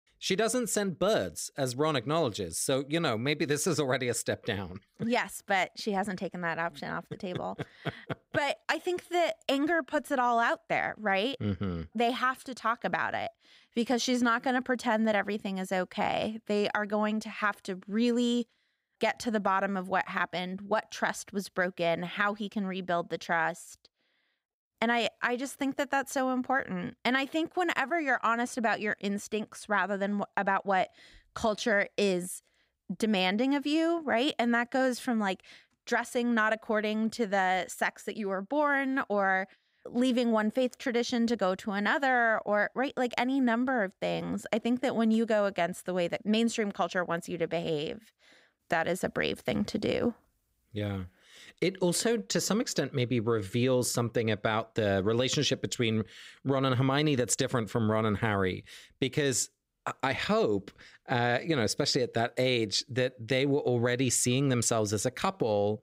She doesn't send birds, as Ron acknowledges. So, you know, maybe this is already a step down. yes, but she hasn't taken that option off the table. but I think that anger puts it all out there, right? Mm-hmm. They have to talk about it because she's not going to pretend that everything is okay. They are going to have to really get to the bottom of what happened, what trust was broken, how he can rebuild the trust. And I, I just think that that's so important. And I think whenever you're honest about your instincts rather than w- about what culture is demanding of you, right? And that goes from like dressing not according to the sex that you were born, or leaving one faith tradition to go to another, or right, like any number of things. I think that when you go against the way that mainstream culture wants you to behave, that is a brave thing to do. Yeah. It also, to some extent, maybe reveals something about the relationship between Ron and Hermione that's different from Ron and Harry. Because I hope, uh, you know, especially at that age, that they were already seeing themselves as a couple